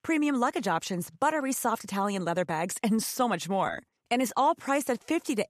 premium luggage options, buttery soft Italian leather bags, and so much more. And is all priced at 50 to